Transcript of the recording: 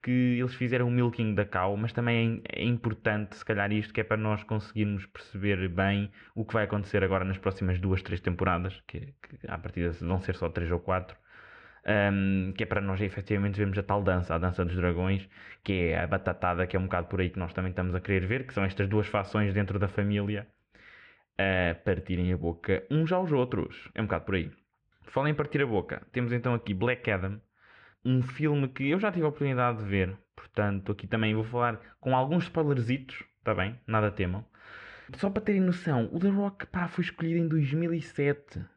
que eles fizeram o Milking da Cow, mas também é importante, se calhar, isto que é para nós conseguirmos perceber bem o que vai acontecer agora nas próximas duas, três temporadas, que a partir de vão ser só três ou quatro. Um, que é para nós e, efetivamente vermos a tal dança, a dança dos dragões, que é a batatada, que é um bocado por aí que nós também estamos a querer ver, que são estas duas facções dentro da família partirem a boca uns aos outros. É um bocado por aí. Falem partir a boca, temos então aqui Black Adam, um filme que eu já tive a oportunidade de ver, portanto, aqui também vou falar com alguns spoilerzitos, tá bem, nada tema. Só para terem noção, o The Rock pá, foi escolhido em 2007